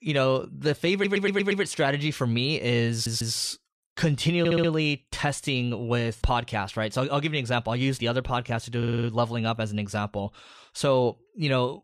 you know, the favorite strategy for me is continually testing with podcasts, right? So, I'll give you an example. I'll use the other podcast to do leveling up as an example. So, you know,